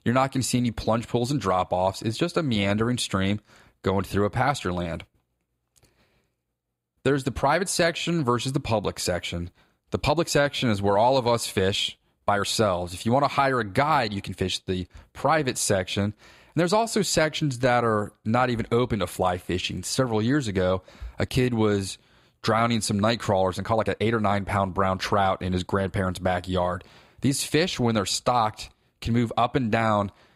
you're not going to see any plunge pools and drop offs it's just a meandering stream going through a pasture land there's the private section versus the public section the public section is where all of us fish by ourselves. If you want to hire a guide, you can fish the private section. And there's also sections that are not even open to fly fishing. Several years ago, a kid was drowning some night crawlers and caught like an eight or nine pound brown trout in his grandparents' backyard. These fish, when they're stocked, can move up and down